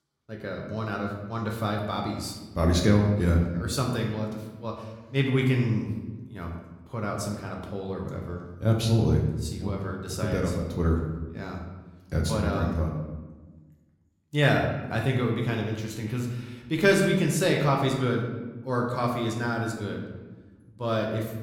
like a one out of one to five bobbies, Bobby scale, yeah, or something. We'll have to. Well, maybe we can, you know, put out some kind of poll or whatever. Absolutely. See whoever we'll, decides. We'll put that up on Twitter. Yeah, at but, Grand Pod. Um, Yeah, I think it would be kind of interesting because because we can say coffee is good or coffee is not as good, but if